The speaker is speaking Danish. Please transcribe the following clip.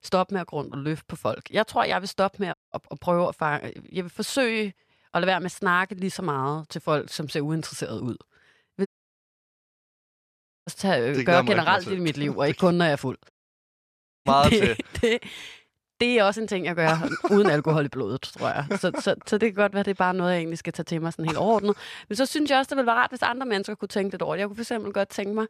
stoppe med at gå rundt og løfte på folk. Jeg tror, jeg vil stoppe med at, at prøve at fange... Jeg vil forsøge at lade være med at snakke lige så meget til folk, som ser uinteresseret ud. også tage, og gøre generelt klart. i mit liv, og ikke kun, når jeg er fuld. Det meget det, til. Det... det det er også en ting, jeg gør uden alkohol i blodet, tror jeg. Så, så, så det kan godt være, at det er bare noget, jeg egentlig skal tage til mig sådan helt ordentligt. Men så synes jeg også, at det ville være rart, hvis andre mennesker kunne tænke det dårligt. Jeg kunne fx godt tænke mig,